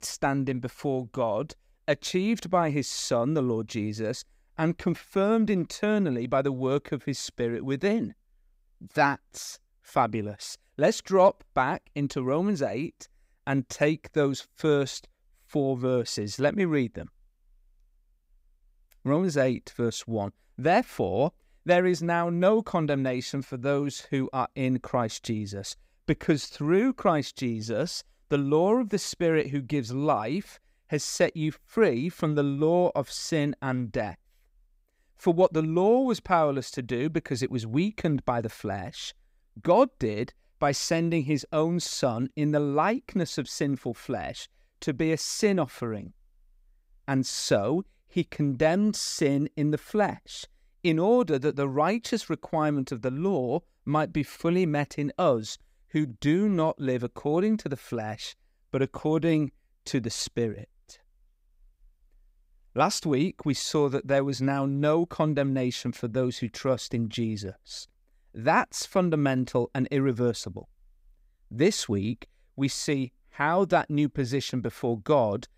standing before God, achieved by his son, the Lord Jesus, and confirmed internally by the work of his spirit within. That's fabulous. Let's drop back into Romans 8 and take those first four verses. Let me read them. Romans 8, verse 1. Therefore, there is now no condemnation for those who are in Christ Jesus, because through Christ Jesus, the law of the Spirit who gives life has set you free from the law of sin and death. For what the law was powerless to do, because it was weakened by the flesh, God did by sending his own Son in the likeness of sinful flesh to be a sin offering. And so, he condemned sin in the flesh in order that the righteous requirement of the law might be fully met in us who do not live according to the flesh, but according to the Spirit. Last week, we saw that there was now no condemnation for those who trust in Jesus. That's fundamental and irreversible. This week, we see how that new position before God